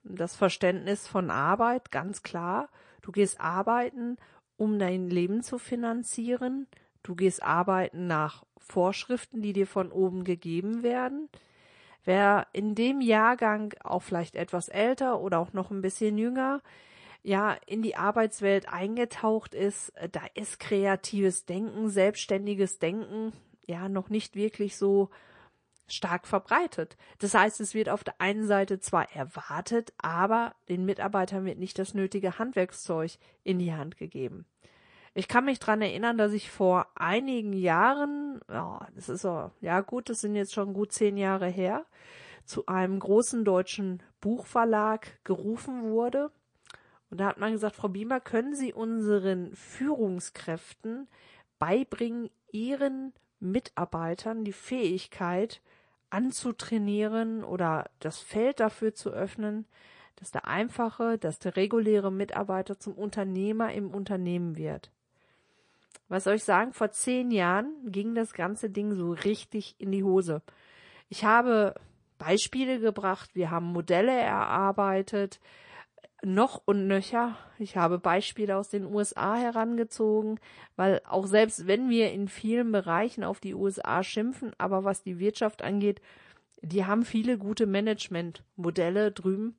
das Verständnis von Arbeit ganz klar, du gehst arbeiten, um dein Leben zu finanzieren, du gehst arbeiten nach Vorschriften, die dir von oben gegeben werden. Wer in dem Jahrgang auch vielleicht etwas älter oder auch noch ein bisschen jünger, ja, in die Arbeitswelt eingetaucht ist, da ist kreatives Denken, selbstständiges Denken ja, noch nicht wirklich so stark verbreitet. Das heißt, es wird auf der einen Seite zwar erwartet, aber den Mitarbeitern wird nicht das nötige Handwerkszeug in die Hand gegeben. Ich kann mich daran erinnern, dass ich vor einigen Jahren, ja, das ist so, ja gut, das sind jetzt schon gut zehn Jahre her, zu einem großen deutschen Buchverlag gerufen wurde. Und da hat man gesagt: Frau Biemer, können Sie unseren Führungskräften beibringen, ihren. Mitarbeitern die Fähigkeit anzutrainieren oder das Feld dafür zu öffnen, dass der einfache, dass der reguläre Mitarbeiter zum Unternehmer im Unternehmen wird. Was soll ich sagen, vor zehn Jahren ging das ganze Ding so richtig in die Hose. Ich habe Beispiele gebracht, wir haben Modelle erarbeitet noch und nöcher. Ich habe Beispiele aus den USA herangezogen, weil auch selbst wenn wir in vielen Bereichen auf die USA schimpfen, aber was die Wirtschaft angeht, die haben viele gute Managementmodelle drüben